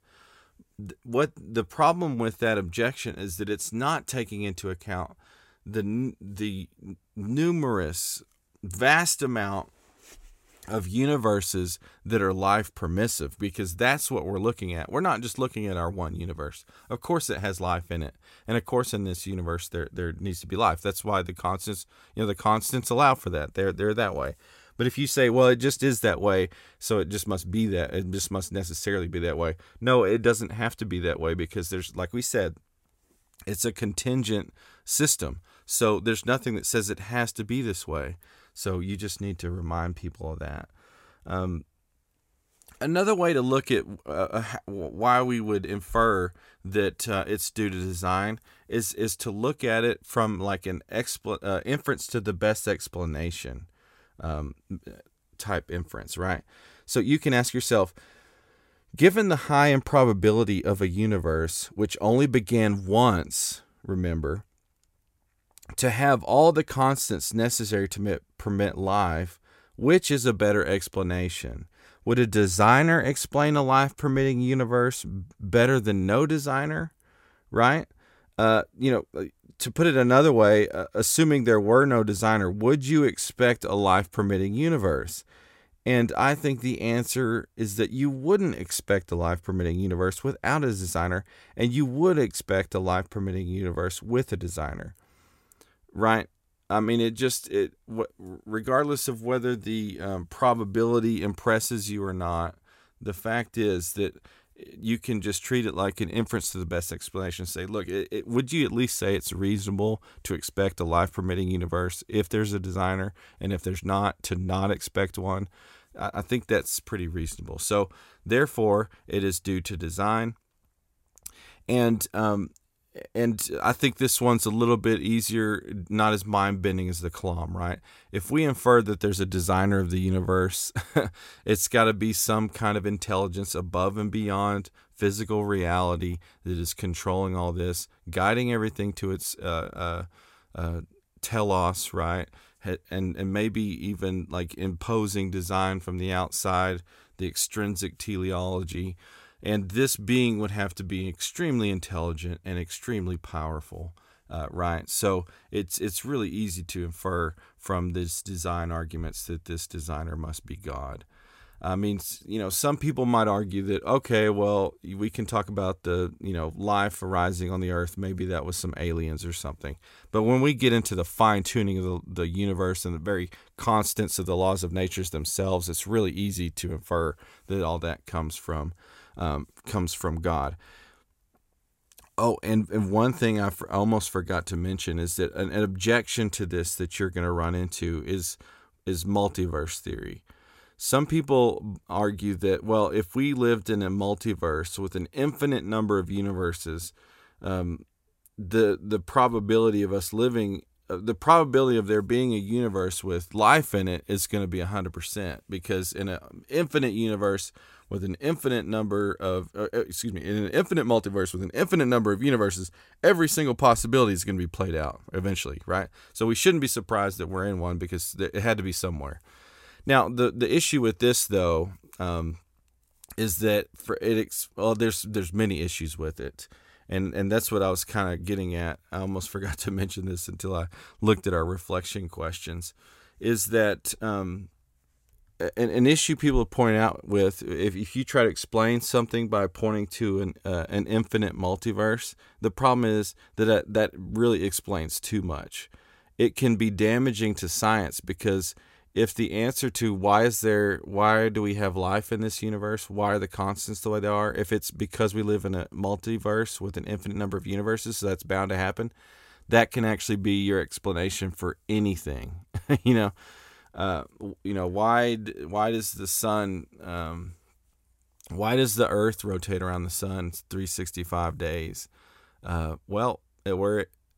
What the problem with that objection is that it's not taking into account the the numerous vast amount of universes that are life permissive because that's what we're looking at. We're not just looking at our one universe. Of course it has life in it. And of course in this universe there there needs to be life. That's why the constants, you know the constants allow for that. they're, they're that way. But if you say, well, it just is that way, so it just must be that, it just must necessarily be that way. No, it doesn't have to be that way because there's, like we said, it's a contingent system. So there's nothing that says it has to be this way. So you just need to remind people of that. Um, another way to look at uh, why we would infer that uh, it's due to design is, is to look at it from like an exp- uh, inference to the best explanation um type inference right so you can ask yourself given the high improbability of a universe which only began once remember to have all the constants necessary to mit- permit life which is a better explanation would a designer explain a life permitting universe better than no designer right uh you know to put it another way assuming there were no designer would you expect a life permitting universe and i think the answer is that you wouldn't expect a life permitting universe without a designer and you would expect a life permitting universe with a designer right i mean it just it regardless of whether the um, probability impresses you or not the fact is that you can just treat it like an inference to the best explanation. Say, look, it, it, would you at least say it's reasonable to expect a life permitting universe if there's a designer? And if there's not, to not expect one? I, I think that's pretty reasonable. So, therefore, it is due to design. And, um, and I think this one's a little bit easier, not as mind-bending as the Kalam, right? If we infer that there's a designer of the universe, it's got to be some kind of intelligence above and beyond physical reality that is controlling all this, guiding everything to its uh, uh, uh, telos, right? And and maybe even like imposing design from the outside, the extrinsic teleology and this being would have to be extremely intelligent and extremely powerful uh, right so it's, it's really easy to infer from these design arguments that this designer must be god i mean you know some people might argue that okay well we can talk about the you know life arising on the earth maybe that was some aliens or something but when we get into the fine-tuning of the, the universe and the very constants of the laws of natures themselves it's really easy to infer that all that comes from um, comes from God. Oh, and, and one thing I, for, I almost forgot to mention is that an, an objection to this that you're going to run into is is multiverse theory. Some people argue that, well, if we lived in a multiverse with an infinite number of universes, um, the, the probability of us living, uh, the probability of there being a universe with life in it is going to be 100% because in an um, infinite universe, with an infinite number of, uh, excuse me, in an infinite multiverse with an infinite number of universes, every single possibility is going to be played out eventually, right? So we shouldn't be surprised that we're in one because it had to be somewhere. Now, the the issue with this though, um, is that for it, well, there's there's many issues with it, and and that's what I was kind of getting at. I almost forgot to mention this until I looked at our reflection questions, is that. Um, an issue people point out with if you try to explain something by pointing to an uh, an infinite multiverse, the problem is that uh, that really explains too much. It can be damaging to science because if the answer to why is there why do we have life in this universe why are the constants the way they are? if it's because we live in a multiverse with an infinite number of universes so that's bound to happen that can actually be your explanation for anything you know. Uh, you know why? Why does the sun? Um, why does the Earth rotate around the sun? Three sixty-five days. Uh, well, it,